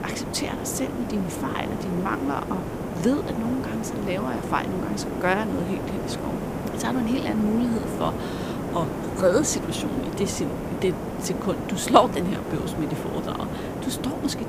accepterer dig selv med dine fejl og dine mangler, og ved, at nogle gange så laver jeg fejl, nogle gange så gør jeg noget helt hen i skoven, så har du en helt anden mulighed for at redde situationen i det, i sekund, du slår den her bøs midt i foredraget. Du står måske